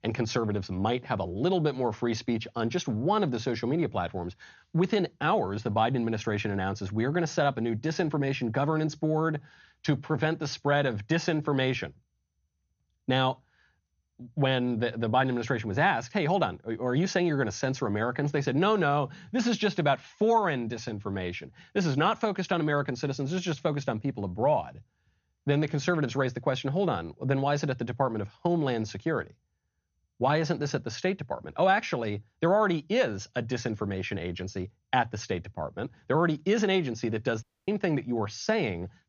and conservatives might have a little bit more free speech on just one of the social media platforms, within hours, the Biden administration announces we are going to set up a new disinformation governance board to prevent the spread of disinformation. Now, when the, the Biden administration was asked, hey, hold on, are, are you saying you're going to censor Americans? They said, no, no, this is just about foreign disinformation. This is not focused on American citizens. This is just focused on people abroad. Then the conservatives raised the question hold on, well, then why is it at the Department of Homeland Security? Why isn't this at the State Department? Oh, actually, there already is a disinformation agency at the State Department. There already is an agency that does same thing that you are saying